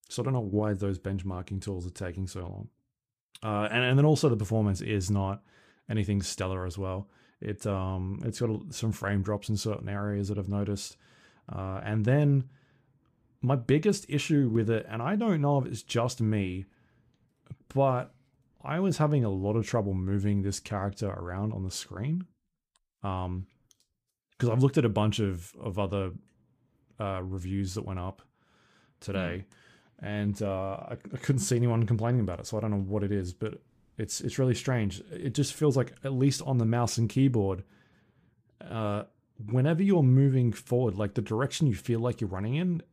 So, I don't know why those benchmarking tools are taking so long. Uh, and, and then also, the performance is not anything stellar as well. It, um, it's got a, some frame drops in certain areas that I've noticed. Uh, and then, my biggest issue with it, and I don't know if it's just me. But I was having a lot of trouble moving this character around on the screen, um, because I've looked at a bunch of, of other uh, reviews that went up today. Mm. and uh, I, I couldn't see anyone complaining about it. so I don't know what it is, but it's it's really strange. It just feels like at least on the mouse and keyboard, uh, whenever you're moving forward, like the direction you feel like you're running in,